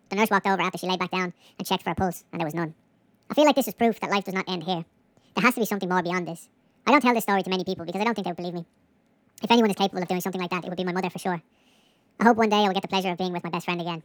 The nurse walked over after she laid back down and checked for a pulse and there was none. I feel like this is proof that life does not end here. There has to be something more beyond this. I don't tell this story to many people because I don't think they would believe me. If anyone is capable of doing something like that, it would be my mother for sure. I hope one day I will get the pleasure of being with my best friend again.